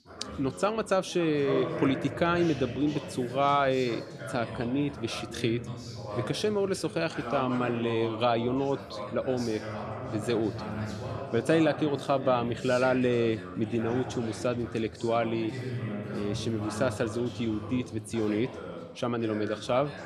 נוצר מצב שפוליטיקאים מדברים בצורה צעקנית ושטחית וקשה מאוד לשוחח איתם על רעיונות לעומק וזהות. ויצא לי להכיר אותך במכללה למדינאות שהוא מוסד אינטלקטואלי שמבוסס על זהות יהודית וציונית שם אני לומד עכשיו